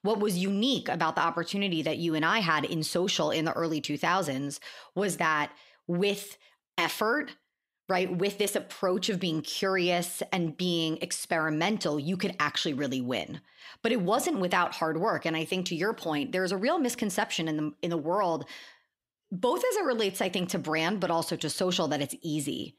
What was unique about the opportunity that you and I had in social in the early 2000s was that with effort, Right. With this approach of being curious and being experimental, you could actually really win. But it wasn't without hard work. And I think to your point, there's a real misconception in the, in the world, both as it relates, I think, to brand, but also to social, that it's easy.